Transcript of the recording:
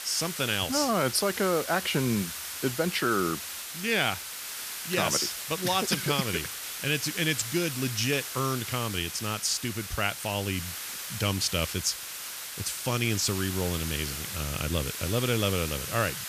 something else. No, it's like a action adventure. Yeah. Yes, comedy. but lots of comedy, and it's and it's good, legit earned comedy. It's not stupid prat folly dumb stuff. It's it's funny and cerebral and amazing uh, i love it i love it i love it i love it all right